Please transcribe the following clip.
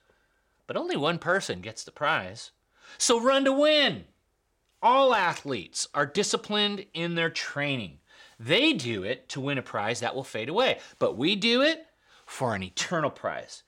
But only one person gets the prize. So run to win. All athletes are disciplined in their training. They do it to win a prize that will fade away. But we do it for an eternal prize.